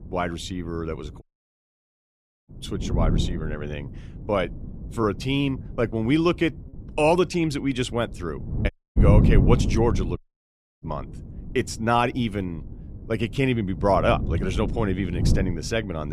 wide receiver that was a quarterback switched to wide receiver and everything but for a team like when we look at all the teams that we just went through and you go, okay, what's Georgia looked month? It's not even like it can't even be brought up. Like there's no point of even extending the segment on